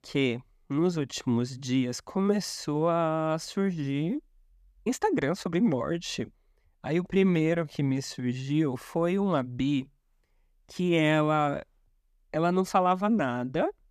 Nos últimos dias, começou a surgir... Instagram sobre morte. Aí o primeiro que me surgiu foi uma bi que ela ela não falava nada,